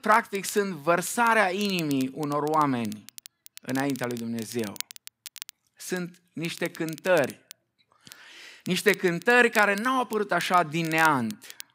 practic, sunt vărsarea inimii unor oameni înaintea lui Dumnezeu. Sunt niște cântări, niște cântări care n-au apărut așa din neant.